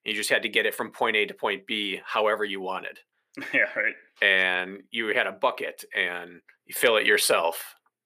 you just had to get it from point A to point B, however you wanted. Yeah, right. And you had a bucket and you fill it yourself